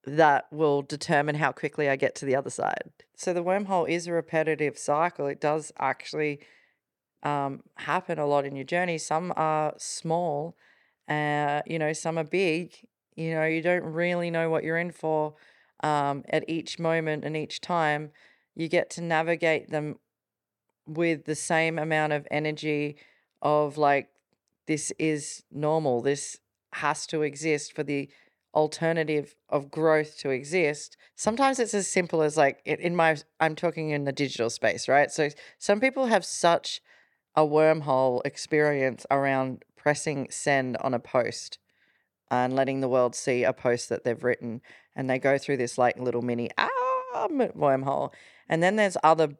that will determine how quickly I get to the other side. So the wormhole is a repetitive cycle, it does actually um, happen a lot in your journey. Some are small uh you know some are big you know you don't really know what you're in for um at each moment and each time you get to navigate them with the same amount of energy of like this is normal this has to exist for the alternative of growth to exist sometimes it's as simple as like in my I'm talking in the digital space right so some people have such a wormhole experience around Pressing send on a post and letting the world see a post that they've written, and they go through this like little mini ah, wormhole. And then there's other